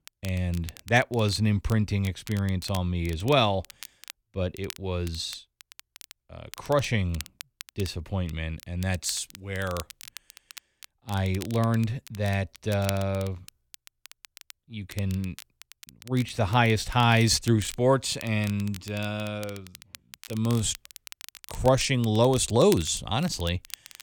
And that was an imprinting experience on me as well. But it was a crushing disappointment. And that's where I learned that uh, you can reach the highest highs through sports and uh, the most crushing lowest lows, honestly.